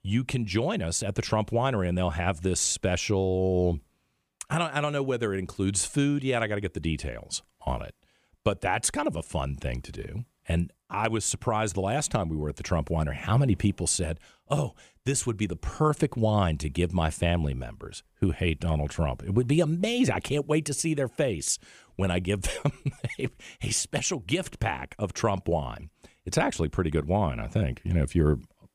You can join us at the Trump Winery, and they'll have this special. I don't, I don't know whether it includes food yet. Yeah, I got to get the details on it, but that's kind of a fun thing to do. And i was surprised the last time we were at the trump winery how many people said oh this would be the perfect wine to give my family members who hate donald trump it would be amazing i can't wait to see their face when i give them a, a special gift pack of trump wine it's actually pretty good wine i think you know if you're